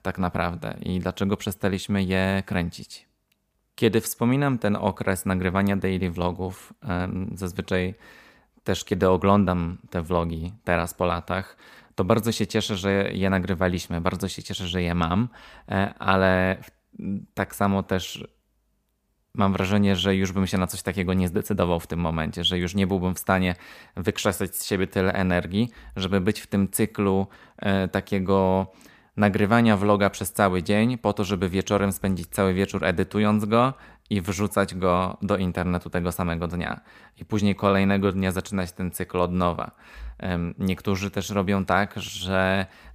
tak naprawdę, i dlaczego przestaliśmy je kręcić. Kiedy wspominam ten okres nagrywania daily vlogów, zazwyczaj też kiedy oglądam te vlogi teraz po latach, to bardzo się cieszę, że je nagrywaliśmy. Bardzo się cieszę, że je mam, ale tak samo też mam wrażenie, że już bym się na coś takiego nie zdecydował w tym momencie: że już nie byłbym w stanie wykrzesać z siebie tyle energii, żeby być w tym cyklu takiego nagrywania vloga przez cały dzień, po to, żeby wieczorem spędzić cały wieczór edytując go i wrzucać go do internetu tego samego dnia i później kolejnego dnia zaczynać ten cykl od nowa. Niektórzy też robią tak, że